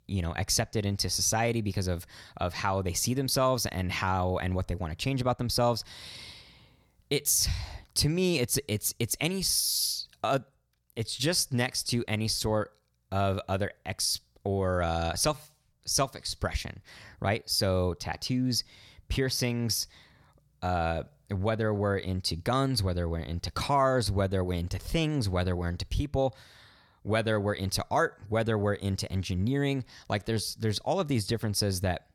you know accepted into society because of of how they see themselves and how and what they want to change about themselves it's to me it's it's it's any uh, it's just next to any sort of of other ex or uh, self self expression, right? So tattoos, piercings, uh, whether we're into guns, whether we're into cars, whether we're into things, whether we're into people, whether we're into art, whether we're into engineering—like there's there's all of these differences that